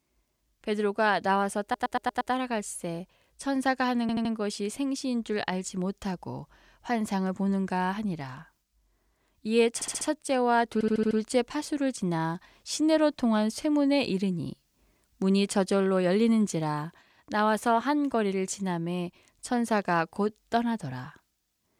베드로가 나와서 따라갈새 천사가 하는 것이 생시인 줄 알지 못하고 환상을 보는가 하니라. 이에 첫째와 둘째 파수를 지나 시내로 통한 쇠문에 이르니 문이 저절로 열리는지라 나와서 한 거리를 지나매 천사가 곧 떠나더라.